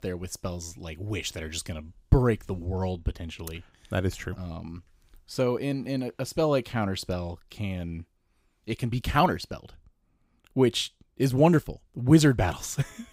there with spells like wish that are just gonna break the world potentially that is true um so in in a, a spell like counterspell can it can be counterspelled, which is wonderful. Wizard battles,